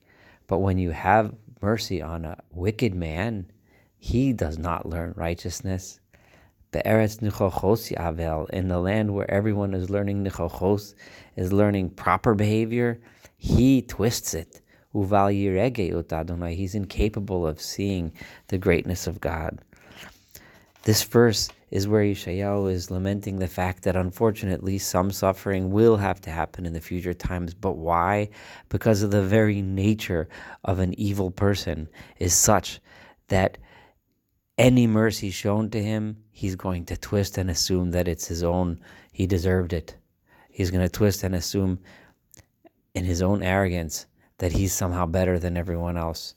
But when you have mercy on a wicked man, he does not learn righteousness. In the land where everyone is learning is learning proper behavior, he twists it. He's incapable of seeing the greatness of God. This verse. Is where Yeshayahu is lamenting the fact that, unfortunately, some suffering will have to happen in the future times. But why? Because of the very nature of an evil person is such that any mercy shown to him, he's going to twist and assume that it's his own. He deserved it. He's going to twist and assume, in his own arrogance, that he's somehow better than everyone else.